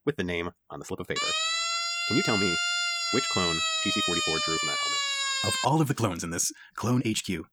with the name on the slip of paper. Can you tell me which clone TC44 drew from that helmet? Of all of the clones in this clone HQ,